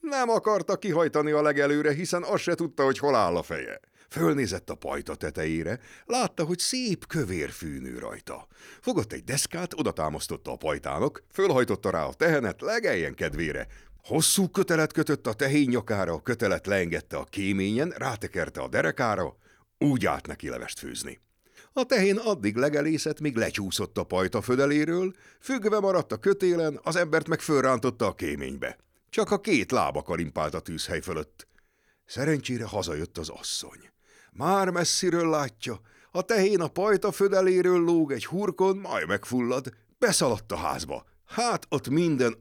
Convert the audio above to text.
Nem akarta kihajtani a legelőre, hiszen azt se tudta, hogy hol a feje. Fölnézett a pajta tetejére, látta, hogy szép kövér fűnő rajta. Fogott egy deszkát, odatámasztotta a pajtának, fölhajtotta rá a tehenet, legeljen kedvére. Hosszú kötelet kötött a tehén nyakára, a kötelet leengedte a kéményen, rátekerte a derekára, úgy állt neki levest főzni. A tehén addig legelészett, míg lecsúszott a pajta födeléről, függve maradt a kötélen, az embert meg fölrántotta a kéménybe. Csak a két lába karimpált a tűzhely fölött, Szerencsére hazajött az asszony. Már messziről látja, a tehén a pajta födeléről lóg egy hurkon, majd megfullad, beszaladt a házba. Hát ott minden